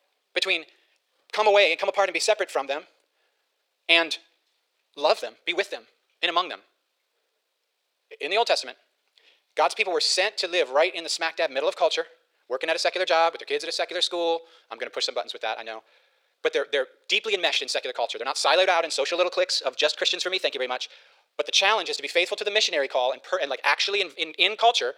between come away and come apart and be separate from them and love them be with them and among them In the Old Testament God's people were sent to live right in the smack dab middle of culture working at a secular job with their kids at a secular school I'm going to push some buttons with that I know but they they're, they're deeply enmeshed in secular culture they're not siloed out in social little cliques of just christians for me thank you very much but the challenge is to be faithful to the missionary call and, per, and like actually in, in, in culture